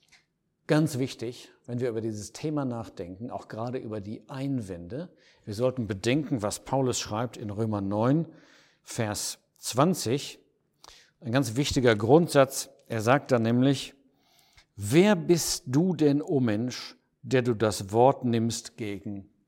Ganz wichtig, wenn wir über dieses Thema nachdenken, auch gerade über die Einwände, wir sollten bedenken, was Paulus schreibt in Römer 9, Vers 20. Ein ganz wichtiger Grundsatz. Er sagt dann nämlich, wer bist du denn, O oh Mensch, der du das Wort nimmst gegen